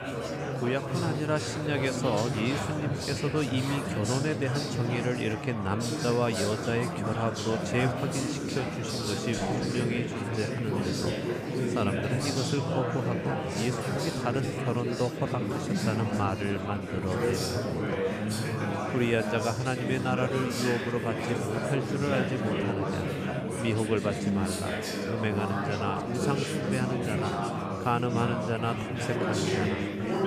구약뿐 아니라 신약에서 예수님께서도 이미 결혼에 대한 정의를 이렇게 남자와 여자의 결합으로 재확인시켜 주신 것이 분명히 존재하는데도 사람들은 이것을 거부하고 예수님이 다른 결혼도 허락하셨다는 말을 만들어 내려 합니다. 불의한 자가 하나님의 나라를 유업으로 받지 못할 줄을 알지 못하느냐. 미혹을 받지 말라. 음행하는 자나 우상숭배하는 자나 간음하는 자나 탐색하는 자나